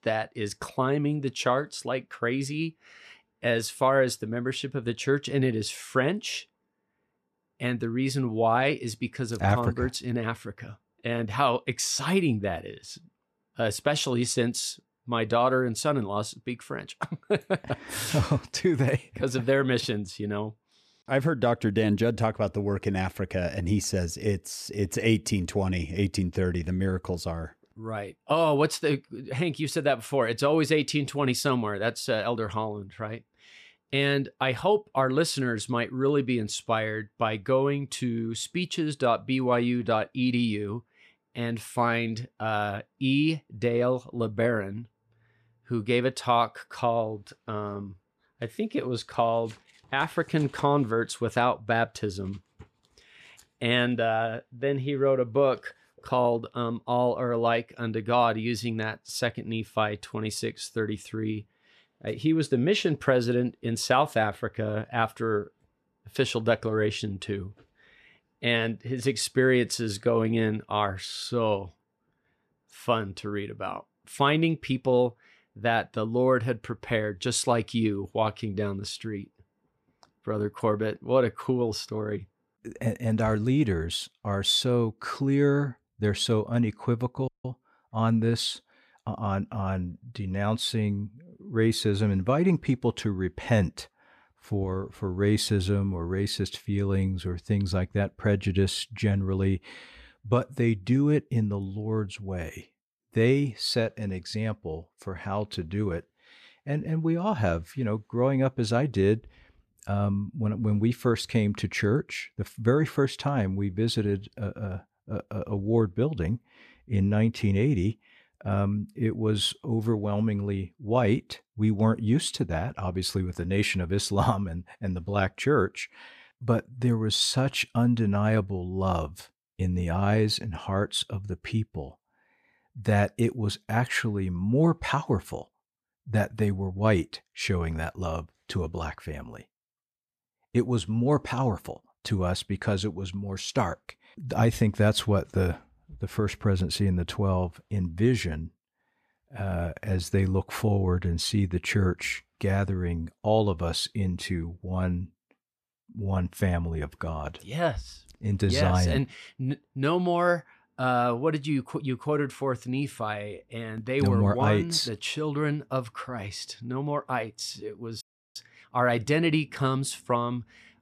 that is climbing the charts like crazy as far as the membership of the church, and it is french. and the reason why is because of africa. converts in africa. and how exciting that is, especially since my daughter and son-in-law speak french. oh, do they? because of their missions, you know. i've heard dr. dan judd talk about the work in africa, and he says it's, it's 1820, 1830, the miracles are. right. oh, what's the... hank, you said that before. it's always 1820 somewhere. that's uh, elder holland, right? And I hope our listeners might really be inspired by going to speeches.byu.edu and find uh, E. Dale LeBaron, who gave a talk called, um, I think it was called African Converts Without Baptism. And uh, then he wrote a book called um, All Are Alike Unto God using that 2nd Nephi 26.33 he was the mission president in south africa after official declaration 2 and his experiences going in are so fun to read about finding people that the lord had prepared just like you walking down the street brother corbett what a cool story and our leaders are so clear they're so unequivocal on this on on denouncing Racism, inviting people to repent for for racism or racist feelings or things like that, prejudice generally, but they do it in the Lord's way. They set an example for how to do it, and and we all have, you know, growing up as I did, um, when when we first came to church, the f- very first time we visited a a, a, a ward building in 1980. Um, it was overwhelmingly white we weren't used to that obviously with the nation of Islam and and the black church but there was such undeniable love in the eyes and hearts of the people that it was actually more powerful that they were white showing that love to a black family it was more powerful to us because it was more stark I think that's what the the first presidency and the twelve envision uh, as they look forward and see the church gathering all of us into one one family of God. Yes, in design and n- no more uh, what did you quote you quoted forth Nephi and they no were one ites. the children of Christ. no more its. It was our identity comes from